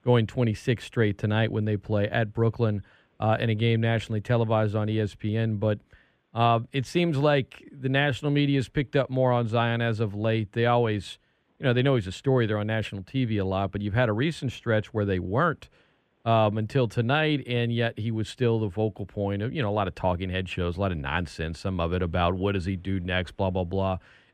going twenty-six straight tonight when they play at Brooklyn uh, in a game nationally televised on ESPN. But uh, it seems like the national media has picked up more on Zion as of late. They always. You know they know he's a story. They're on national TV a lot, but you've had a recent stretch where they weren't um, until tonight, and yet he was still the vocal point of you know a lot of talking head shows, a lot of nonsense. Some of it about what does he do next, blah blah blah.